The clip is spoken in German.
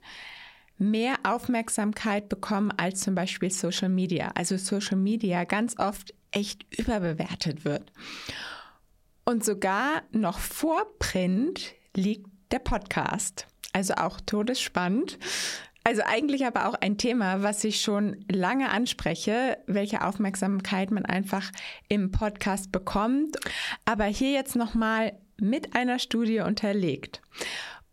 mehr aufmerksamkeit bekommen als zum beispiel social media also social media ganz oft echt überbewertet wird und sogar noch vor print liegt der podcast also auch todesspannend also eigentlich aber auch ein thema was ich schon lange anspreche welche aufmerksamkeit man einfach im podcast bekommt aber hier jetzt noch mal mit einer studie unterlegt